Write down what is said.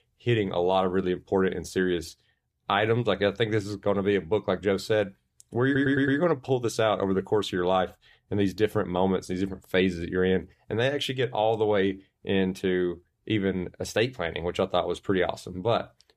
hitting a lot of really important and serious items. Like I think this is going to be a book, like Joe said, where you're going to pull this out over the course of your life in these different moments, these different phases that you're in. And they actually get all the way into even estate planning, which I thought was pretty awesome. But